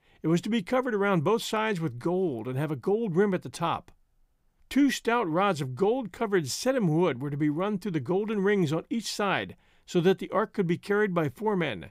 It was to be covered around both sides with gold and have a gold rim at the top. Two stout rods of gold covered sedum wood were to be run through the golden rings on each side. So that the ark could be carried by four men,